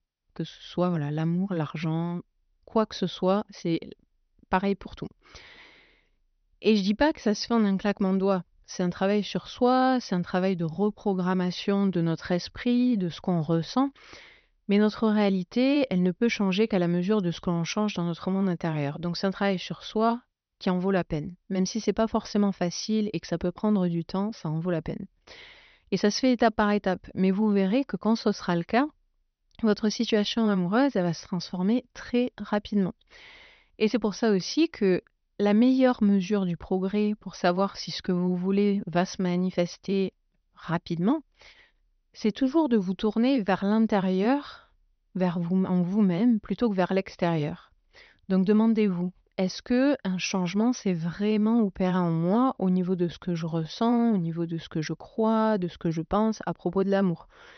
Que ce soit voilà, l'amour, l'argent, quoi que ce soit, c'est pareil pour tout. Et je dis pas que ça se fait en un claquement de doigts. C'est un travail sur soi, c'est un travail de reprogrammation de notre esprit, de ce qu'on ressent. Mais notre réalité, elle ne peut changer qu'à la mesure de ce que l'on change dans notre monde intérieur. Donc c'est un travail sur soi qui en vaut la peine, même si c'est pas forcément facile et que ça peut prendre du temps, ça en vaut la peine. Et ça se fait étape par étape. Mais vous verrez que quand ce sera le cas, votre situation amoureuse, elle va se transformer très rapidement. Et c'est pour ça aussi que la meilleure mesure du progrès pour savoir si ce que vous voulez va se manifester rapidement, c'est toujours de vous tourner vers l'intérieur, vers vous en vous-même plutôt que vers l'extérieur. Donc demandez-vous, est-ce que un changement s'est vraiment opéré en moi au niveau de ce que je ressens, au niveau de ce que je crois, de ce que je pense à propos de l'amour